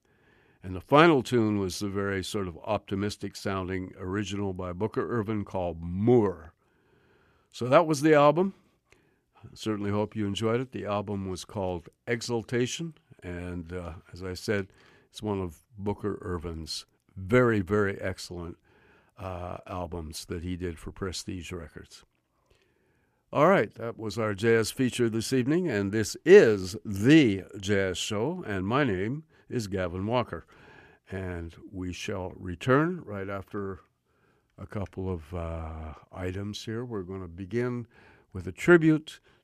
And the final tune was a very sort of optimistic sounding original by Booker Irvin called Moore. So that was the album. I certainly hope you enjoyed it. The album was called Exultation. And uh, as I said, it's one of Booker Irvin's very, very excellent uh, albums that he did for Prestige Records. All right, that was our jazz feature this evening. And this is The Jazz Show. And my name. Is Gavin Walker. And we shall return right after a couple of uh, items here. We're going to begin with a tribute